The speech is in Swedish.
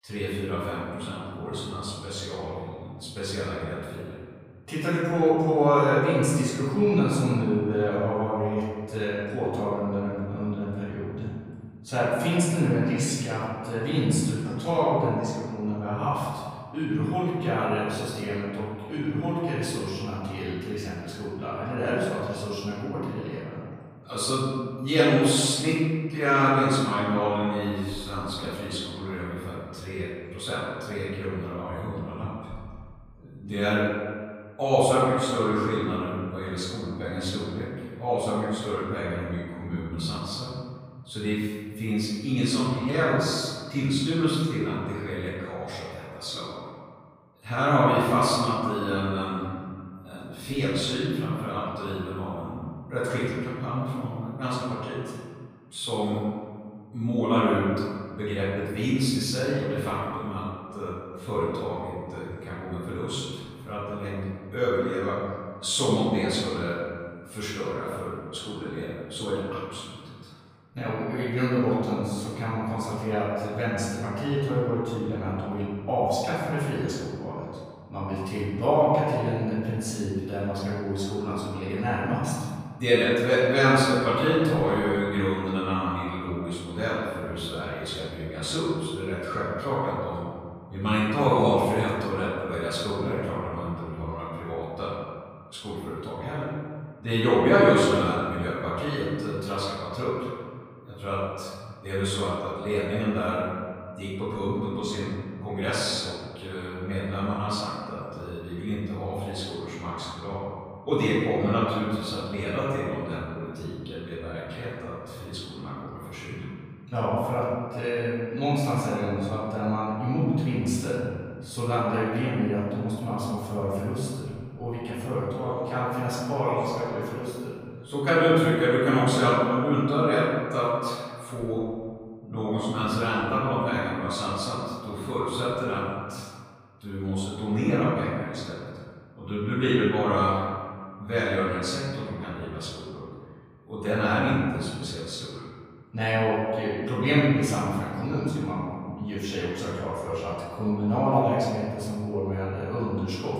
3, 4, 5 går i sina special- speciella gräddfiler. Tittar vi på, på vinstdiskussionen som nu har varit påtalad under en, under en period. Så här, Finns det nu en risk att vinstuttag och den diskussionen vi har haft urholkar systemet och urholkar resurserna till till exempel skola? Eller är det så att resurserna går till eleverna? Alltså genomsnittliga vinstmarginalen i svenska friskolor är ungefär 3 procent. 3 kronor av varje hundralapp. Det är Avsvärt mycket större skillnader vad gäller skolpengens storlek, avsevärt mycket större pengar hur mycket kommuner satsar. Så det finns ingen som helst tillstymmelse till att det sker läckage av detta slag. Här har vi fastnat i en, en, en felsyn, framförallt driven av en rätt skicklig kampanj från Vänsterpartiet som målar ut begreppet vinst i sig och det faktum att företag inte kan gå med förlust för att i längden överleva som om det skulle förstöra för skolelever. Så är det absolut inte. Nej, och I grund och botten så kan man konstatera att Vänsterpartiet har ju varit tydliga med att de vill avskaffa det fria skolvalet. Man vill tillbaka till en princip där man ska gå i skolan som ligger närmast. Det är rätt. V- Vänsterpartiet har ju i grunden en annan ideologisk modell för hur Sverige ska byggas upp. Så det är rätt självklart att de vill man inte ha valfrihet och rätt att välja skola är klart att man inte vill ha några privata skolföretag heller. Det jobbiga just nu är att Miljöpartiet uh, traskar patrull. Jag tror att det är väl så att, att ledningen där gick på pumpen på sin kongress och uh, medlemmarna har sagt att uh, vi vill inte ha friskolor som aktiebolag. Och det kommer naturligtvis att leda till, om den politiken blir verklighet, att friskolorna kommer att försvinna. Ja, för att... Någonstans är det ju ändå så att är man emot vinster så landar ju det i att då måste man alltså vara för förluster. Och vilka företag ja, kan finnas kvar om man ska gå i förluster? Så kan du uttrycka Du kan också säga att om du inte har rätt att få någon som helst ränta på de pengar du har satsat då förutsätter det att du måste donera pengar istället. Och då du, du blir det bara välgörenhetssektorn som kan driva skolor. Och den är inte speciellt stor. Nej, och problemet blir samma för en kommun, ska man i och för sig också ha klart för så att kommunala verksamheter som går med